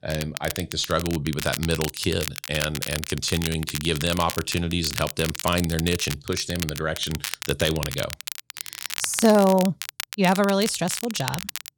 and i think the struggle would be with that middle kid and and continuing to give them opportunities and help them find their niche and push them in the direction that they want to go so you have a really stressful job